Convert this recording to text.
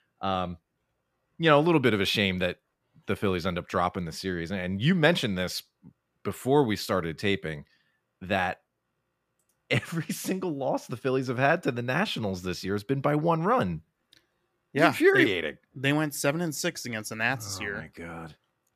Um, you know, a little bit of a shame that the Phillies end up dropping the series. And you mentioned this before we started taping that every single loss the Phillies have had to the Nationals this year has been by one run. Yeah. They, they went seven and six against the Nats oh, this year. Oh my God.